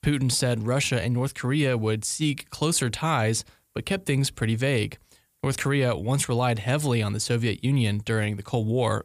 Putin said Russia and North Korea would seek closer ties, but kept things pretty vague. North Korea once relied heavily on the Soviet Union during the Cold War